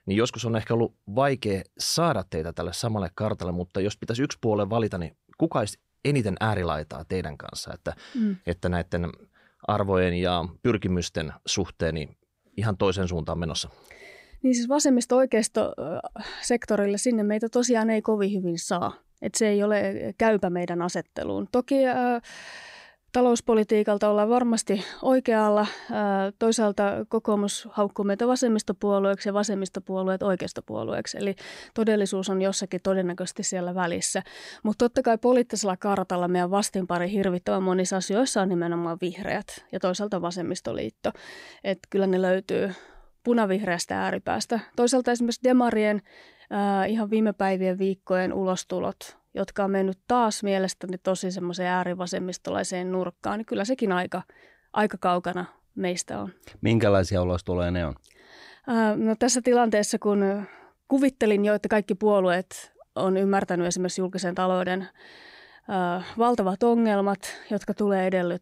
niin joskus on ehkä ollut vaikea saada teitä tälle samalle kartalle, mutta jos pitäisi yksi puolue valita, niin kuka is- eniten äärilaitaa teidän kanssa, että, mm. että näiden arvojen ja pyrkimysten suhteen niin ihan toisen suuntaan menossa? Niin siis vasemmista oikeista, äh, sektorille sinne meitä tosiaan ei kovin hyvin saa, että se ei ole käypä meidän asetteluun. Toki äh, talouspolitiikalta ollaan varmasti oikealla. Toisaalta kokoomus haukkuu meitä vasemmistopuolueeksi ja vasemmistopuolueet oikeistopuolueeksi. Eli todellisuus on jossakin todennäköisesti siellä välissä. Mutta totta kai poliittisella kartalla meidän vastinpari hirvittävän monissa asioissa on nimenomaan vihreät ja toisaalta vasemmistoliitto. Et kyllä ne löytyy punavihreästä ääripäästä. Toisaalta esimerkiksi Demarien ihan viime päivien viikkojen ulostulot jotka on mennyt taas mielestäni tosi semmoiseen äärivasemmistolaiseen nurkkaan, niin kyllä sekin aika, aika kaukana meistä on. Minkälaisia olostuloja ne on? Ää, no tässä tilanteessa, kun kuvittelin jo, että kaikki puolueet on ymmärtänyt esimerkiksi julkisen talouden ää, valtavat ongelmat, jotka tulee